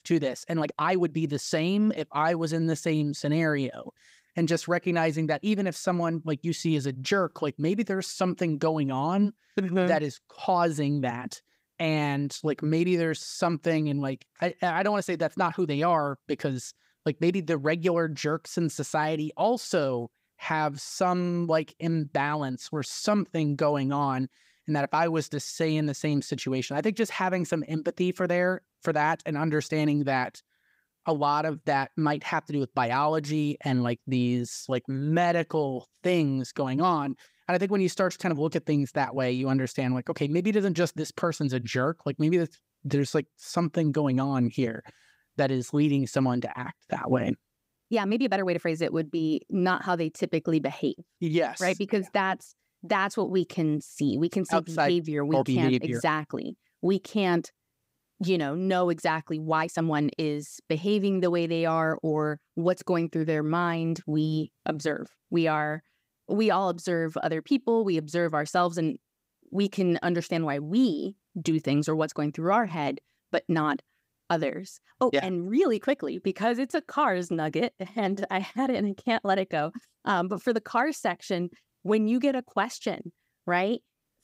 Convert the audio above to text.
to this and like i would be the same if i was in the same scenario and just recognizing that even if someone like you see is a jerk like maybe there's something going on mm-hmm. that is causing that and like maybe there's something in like i i don't want to say that's not who they are because like maybe the regular jerks in society also have some like imbalance or something going on and that if i was to say in the same situation i think just having some empathy for there for that and understanding that a lot of that might have to do with biology and like these like medical things going on. And I think when you start to kind of look at things that way, you understand like, okay, maybe it isn't just this person's a jerk. Like maybe that's, there's like something going on here that is leading someone to act that way. Yeah. Maybe a better way to phrase it would be not how they typically behave. Yes. Right. Because yeah. that's, that's what we can see. We can see Outside behavior. We can't, behavior. exactly. We can't you know, know exactly why someone is behaving the way they are or what's going through their mind, we observe. We are, we all observe other people, we observe ourselves, and we can understand why we do things or what's going through our head, but not others. Oh, yeah. and really quickly, because it's a CARS nugget, and I had it and I can't let it go. Um, but for the car section, when you get a question, right?